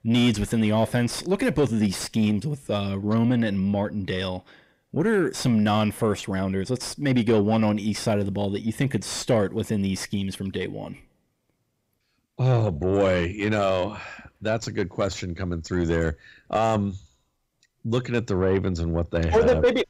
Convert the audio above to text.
needs within the offense. Looking at both of these schemes with uh, Roman and Martindale. What are some non first rounders? Let's maybe go one on each side of the ball that you think could start within these schemes from day one. Oh boy, you know, that's a good question coming through there. Um looking at the Ravens and what they or have Or maybe